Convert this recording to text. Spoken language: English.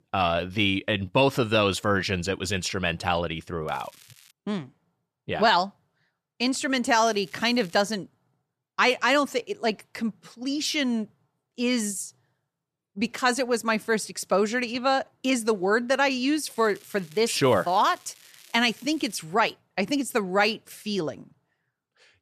uh the in both of those versions it was instrumentality throughout hmm. yeah well instrumentality kind of doesn't i i don't think it, like completion is because it was my first exposure to eva is the word that i use for for this sure. thought and i think it's right i think it's the right feeling